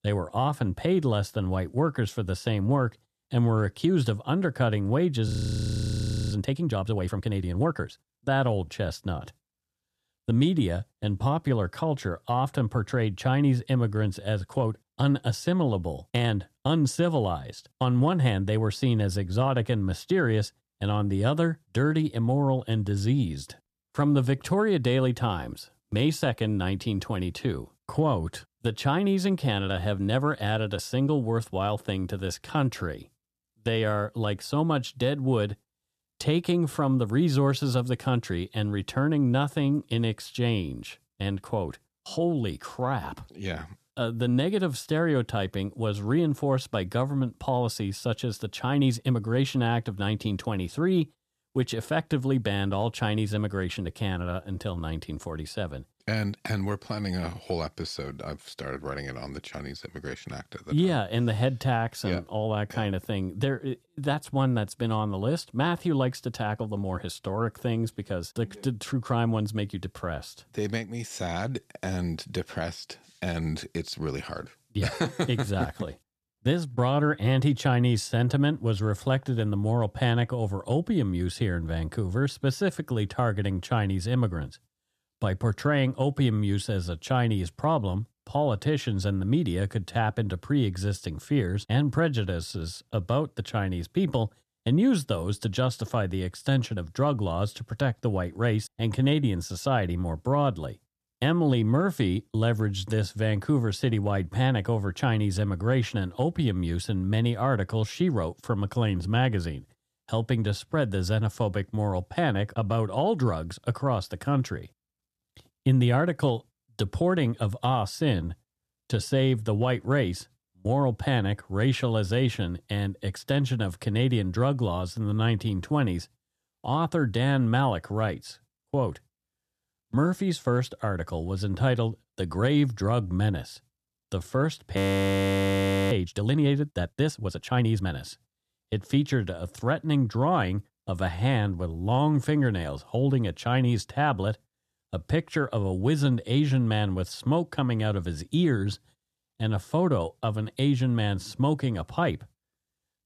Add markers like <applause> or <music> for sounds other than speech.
They were often paid less than white workers for the same work and were accused of undercutting wages and taking jobs away from Canadian workers. That old chestnut. The media and popular culture often portrayed Chinese immigrants as, quote, unassimilable and uncivilized on one hand they were seen as exotic and mysterious and on the other dirty immoral and diseased from the victoria daily times may second nineteen twenty two quote the chinese in canada have never added a single worthwhile thing to this country they are like so much dead wood taking from the resources of the country and returning nothing in exchange end quote holy crap. yeah. Uh, the negative stereotyping was reinforced by government policies such as the Chinese Immigration Act of 1923. Which effectively banned all Chinese immigration to Canada until 1947. And and we're planning a whole episode. I've started writing it on the Chinese Immigration Act. Of the yeah, time. and the head tax and yeah. all that kind yeah. of thing. There, that's one that's been on the list. Matthew likes to tackle the more historic things because the, the true crime ones make you depressed. They make me sad and depressed, and it's really hard. Yeah, exactly. <laughs> This broader anti Chinese sentiment was reflected in the moral panic over opium use here in Vancouver, specifically targeting Chinese immigrants. By portraying opium use as a Chinese problem, politicians and the media could tap into pre existing fears and prejudices about the Chinese people and use those to justify the extension of drug laws to protect the white race and Canadian society more broadly. Emily Murphy leveraged this Vancouver citywide panic over Chinese immigration and opium use in many articles she wrote for Maclean's magazine, helping to spread the xenophobic moral panic about all drugs across the country. In the article, Deporting of Ah Sin, To Save the White Race Moral Panic, Racialization, and Extension of Canadian Drug Laws in the 1920s, author Dan Malick writes, quote, Murphy's first article was entitled The Grave Drug Menace. The first page delineated that this was a Chinese menace. It featured a threatening drawing of a hand with long fingernails holding a Chinese tablet, a picture of a wizened Asian man with smoke coming out of his ears, and a photo of an Asian man smoking a pipe.